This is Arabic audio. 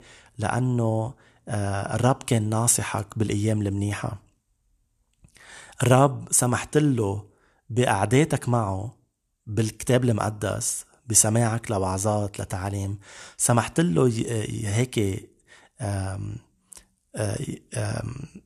لأنه الرب كان ناصحك بالأيام المنيحة الرب سمحت له بقعداتك معه بالكتاب المقدس بسماعك لوعظات لتعاليم سمحت له هيك